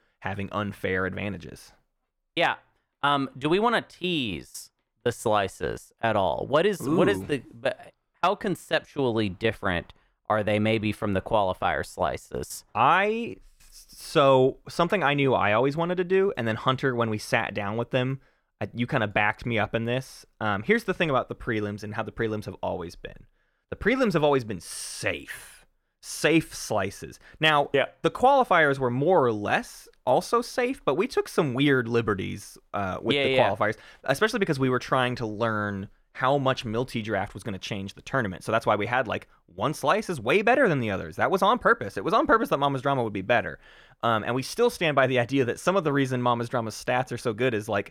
having unfair advantages. Yeah. Um do we want to tease the slices at all? What is Ooh. what is the how conceptually different are they maybe from the qualifier slices? I so something I knew I always wanted to do and then Hunter when we sat down with them, I, you kind of backed me up in this. Um here's the thing about the prelims and how the prelims have always been the prelims have always been safe, safe slices. Now yeah. the qualifiers were more or less also safe, but we took some weird liberties uh, with yeah, the qualifiers, yeah. especially because we were trying to learn how much multi draft was going to change the tournament. So that's why we had like one slice is way better than the others. That was on purpose. It was on purpose that Mama's Drama would be better, um, and we still stand by the idea that some of the reason Mama's Drama's stats are so good is